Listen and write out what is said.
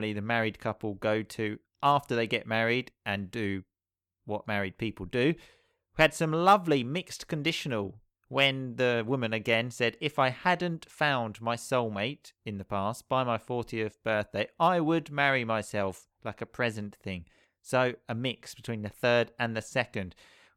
the married couple go to after they get married and do what married people do. We had some lovely mixed conditional when the woman again said, If I hadn't found my soulmate in the past by my 40th birthday, I would marry myself like a present thing. So a mix between the third and the second.